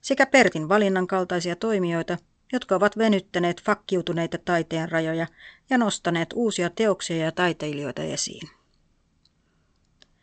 sekä Pertin valinnan kaltaisia toimijoita, jotka ovat venyttäneet fakkiutuneita taiteen rajoja ja nostaneet uusia teoksia ja taiteilijoita esiin.